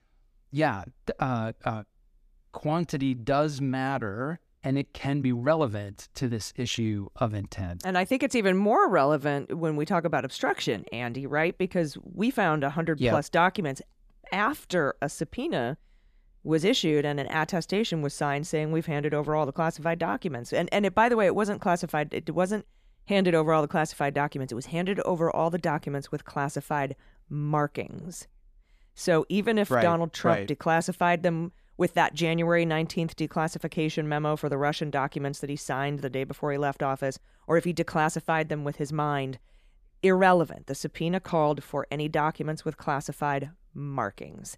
yeah, uh, uh, quantity does matter and it can be relevant to this issue of intent. And I think it's even more relevant when we talk about obstruction, Andy, right? Because we found 100 yep. plus documents after a subpoena was issued and an attestation was signed saying we've handed over all the classified documents. And and it by the way it wasn't classified it wasn't handed over all the classified documents. It was handed over all the documents with classified markings. So even if right. Donald Trump right. declassified them with that January 19th declassification memo for the russian documents that he signed the day before he left office or if he declassified them with his mind irrelevant the subpoena called for any documents with classified markings